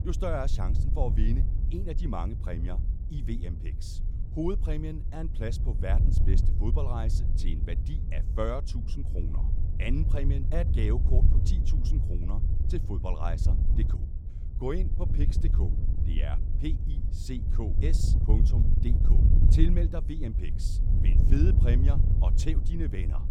jo større er chancen for at vinde en af de mange præmier i VM Hovedpræmien er en plads på verdens bedste fodboldrejse til en værdi af 40.000 kroner. Anden præmien er et gavekort på 10.000 kroner til fodboldrejser.dk. Gå ind på pix.dk. Det er p-i-c-k-s.dk. Tilmeld dig VM-pix. Vind fede præmier og tæv dine venner.